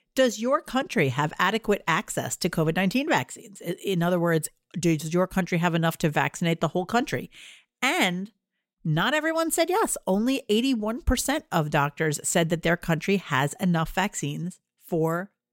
Does your country have adequate access to COVID nineteen vaccines? In, in other words, does your country have enough to vaccinate the whole country? And not everyone said yes. Only eighty one percent of doctors said that their country has enough vaccines for